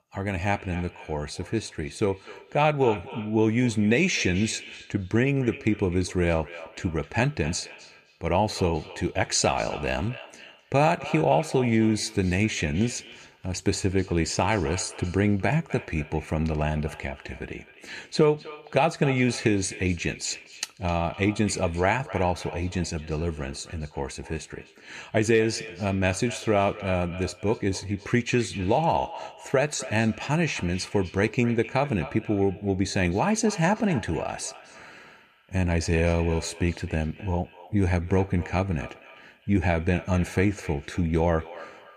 are going to happen in the course of history so god will, will use nations to bring the people of israel to repentance but also to exile them but he'll also use the nations uh, specifically cyrus to bring back the people from the land of captivity so god's going to use his agents uh, agents of wrath but also agents of deliverance in the course of history isaiah's uh, message throughout uh, this book is he preaches law threats and punishments for breaking the covenant people will, will be saying why is this happening to us and isaiah will speak to them well you have broken covenant you have been unfaithful to your